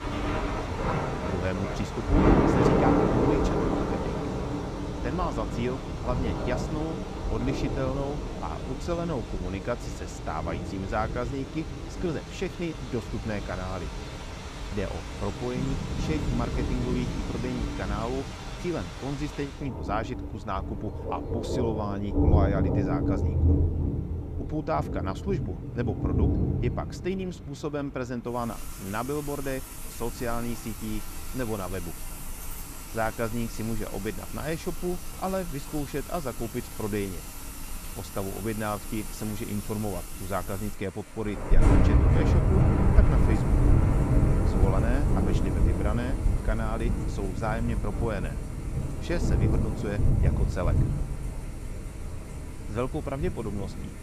Druhému přístupu se říká omnichannel marketing. Ten má za cíl hlavně jasnou, odlišitelnou a ucelenou komunikaci se stávajícími zákazníky skrze všechny dostupné kanály. Jde o propojení všech marketingových i prodejních kanálů. Cílem konzistentního zážitku z nákupu a posilování loajality zákazníku. Upoutávka na službu nebo produkt je pak stejným způsobem prezentována na billboardech, sociálních sítích nebo na webu. Zákazník si může objednat na e-shopu, ale vyzkoušet a zakoupit v prodejně. O stavu objednávky se může informovat u zákaznické podpory, jak na chatu v e-shopu, tak na Facebooku. Zvolené a pečlivě vybrané kanály jsou vzájemně propojené. Vše se vyhodnocuje jako celek. S velkou pravděpodobností